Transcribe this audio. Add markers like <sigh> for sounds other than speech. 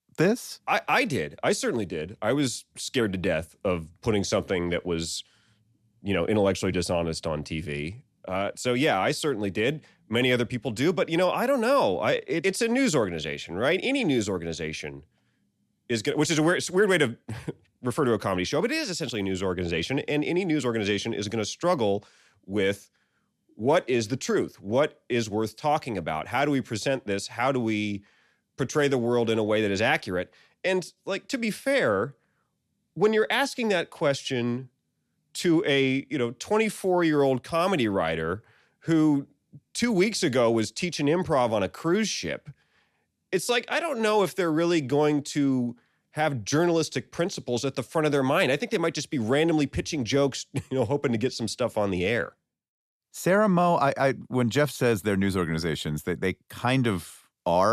this I, I did i certainly did i was scared to death of putting something that was you know intellectually dishonest on tv uh, so yeah i certainly did many other people do but you know i don't know I it's a news organization right any news organization is going to which is a weird, a weird way to <laughs> refer to a comedy show but it is essentially a news organization and any news organization is going to struggle with what is the truth what is worth talking about how do we present this how do we portray the world in a way that is accurate and like to be fair when you're asking that question to a you know 24 year old comedy writer who two weeks ago was teaching improv on a cruise ship it's like i don't know if they're really going to have journalistic principles at the front of their mind i think they might just be randomly pitching jokes you know hoping to get some stuff on the air sarah moe I, I when jeff says they're news organizations that they, they kind of